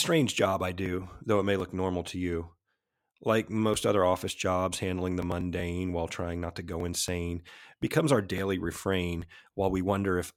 strange job I do, though it may look normal to you. Like most other office jobs, handling the mundane while trying not to go insane becomes our daily refrain while we wonder if